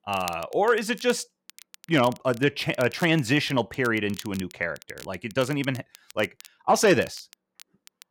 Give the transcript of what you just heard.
or is it just you know a, the ch- a transitional period into a new character like it doesn't even ha- like i'll say this